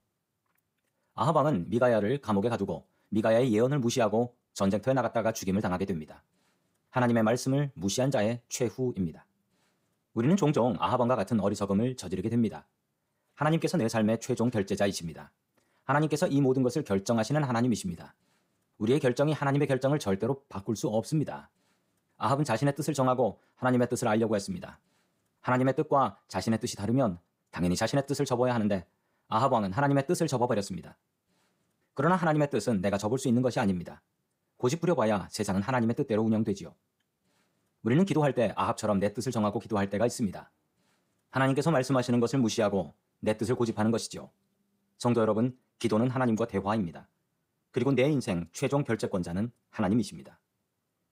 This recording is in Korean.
아하방은 미가야를 감옥에 가두고 미가야의 예언을 무시하고 전쟁터에 나갔다가 죽임을 당하게 됩니다. 하나님의 말씀을 무시한 자의 최후입니다. 우리는 종종 아하방과 같은 어리석음을 저지르게 됩니다. 하나님께서 내 삶의 최종 결제자이십니다. 하나님께서 이 모든 것을 결정하시는 하나님이십니다. 우리의 결정이 하나님의 결정을 절대로 바꿀 수 없습니다. 아합은 자신의 뜻을 정하고 하나님의 뜻을 알려고 했습니다. 하나님의 뜻과 자신의 뜻이 다르면 당연히 자신의 뜻을 접어야 하는데 아합왕은 하나님의 뜻을 접어버렸습니다. 그러나 하나님의 뜻은 내가 접을 수 있는 것이 아닙니다. 고집 부려봐야 세상은 하나님의 뜻대로 운영되지요. 우리는 기도할 때 아합처럼 내 뜻을 정하고 기도할 때가 있습니다. 하나님께서 말씀하시는 것을 무시하고 내 뜻을 고집하는 것이지요. 성도 여러분, 기도는 하나님과 대화입니다. 그리고 내 인생 최종 결제권자는 하나님이십니다.